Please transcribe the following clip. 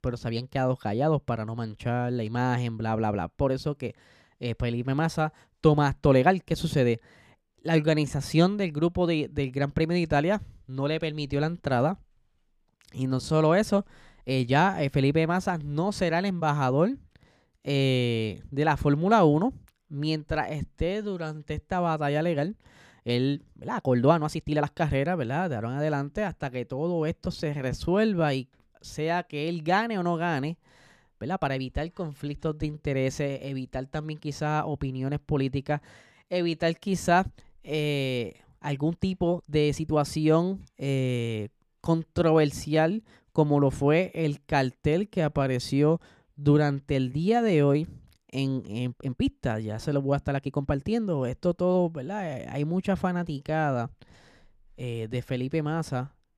pero se habían quedado callados para no manchar la imagen, bla, bla, bla. Por eso que Felipe Massa toma acto legal. ¿Qué sucede? La organización del grupo de, del Gran Premio de Italia no le permitió la entrada. Y no solo eso, eh, ya Felipe Massa no será el embajador eh, de la Fórmula 1 mientras esté durante esta batalla legal. Él ¿verdad? acordó a no asistirle a las carreras, ¿verdad? De ahora en adelante hasta que todo esto se resuelva y sea que él gane o no gane, ¿verdad? Para evitar conflictos de intereses, evitar también quizás opiniones políticas evitar quizás eh, algún tipo de situación eh, controversial como lo fue el cartel que apareció durante el día de hoy en, en, en pista ya se lo voy a estar aquí compartiendo esto todo ¿verdad? hay mucha fanaticada eh, de felipe massa